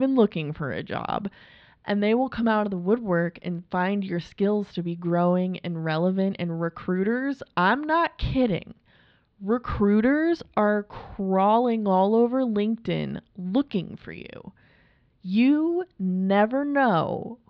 looking for a job and they will come out of the woodwork and find your skills to be growing and relevant and recruiters. I'm not kidding. Recruiters are crawling all over LinkedIn looking for you. You never know